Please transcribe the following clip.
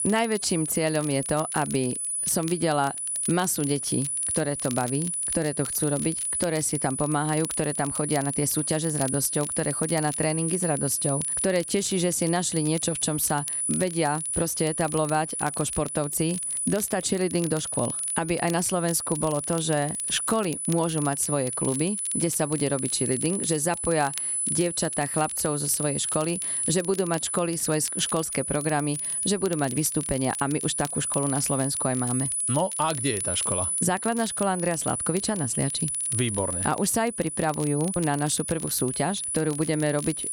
najväčším cieľom je to, aby som videla masu detí, ktoré to baví, ktoré to chcú robiť, ktoré si tam pomáhajú, ktoré tam chodia na tie súťaže s radosťou, ktoré chodia na tréningy s radosťou, ktoré teší, že si našli niečo, v čom sa vedia proste etablovať ako športovci dostať cheerleading do škôl. Aby aj na Slovensku bolo to, že školy môžu mať svoje kluby, kde sa bude robiť cheerleading, že zapoja dievčatá chlapcov zo svojej školy, že budú mať školy svoje školské programy, že budú mať vystúpenia a my už takú školu na Slovensku aj máme. No a kde je tá škola? Základná škola Andrea Sladkoviča na Sliači. Výborné. A už sa aj pripravujú na našu prvú súťaž, ktorú budeme robiť